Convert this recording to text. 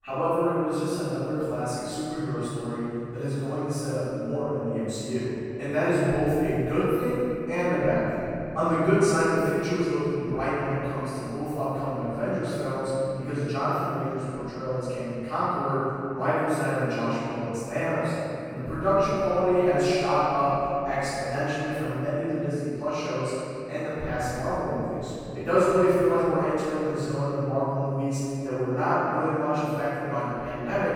however, it was just another classic superhero story that is going to set up more in the MCU and that is both a good thing and a bad thing. On the good side, the future is looking bright when it comes to both upcoming Avengers films because Jonathan Majors' portrayal as Kang the Conqueror rivals that of Josh Brolin's Thanos, and the production quality has shot up exponentially from many of the Disney Plus shows and the past Marvel movies. It does really feel like we're entering the zone of Marvel movies that were not really much affected by the pandemic